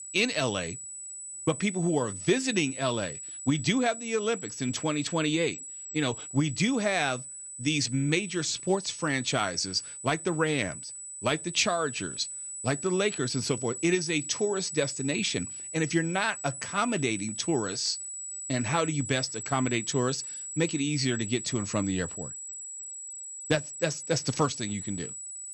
in LA, but people who are visiting LA. We do have the Olympics in 2028. You know, we do have. These major sports franchises like the Rams, like the Chargers, like the Lakers, and so forth. It is a tourist destination. And if you're not accommodating tourists, and how do you best accommodate tourists? Make it easier to get to and from the airport. That's, that's, that's the first thing you can do.